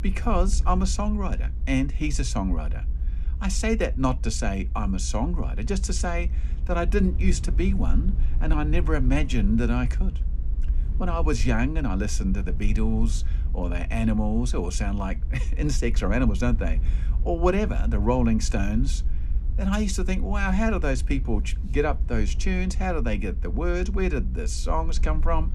Because I'm a songwriter and he's a songwriter. I say that not to say I'm a songwriter, just to say that I didn't used to be one and I never imagined that I could when i was young and i listened to the beatles or the animals or sound like insects or animals don't they or whatever the rolling stones then i used to think wow how do those people get up those tunes how do they get the words where did the songs come from